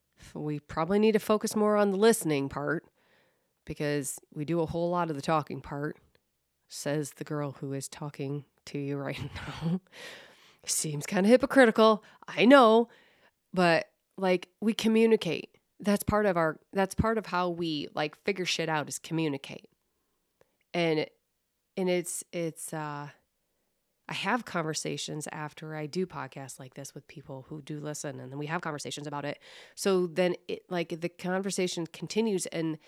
We probably need to focus more on the listening part because we do a whole lot of the talking part says the girl who is talking to you right now. Seems kind of hypocritical, I know, but like we communicate. That's part of our that's part of how we like figure shit out is communicate. And and it's it's uh I have conversations after I do podcasts like this with people who do listen and then we have conversations about it. So then it like the conversation continues and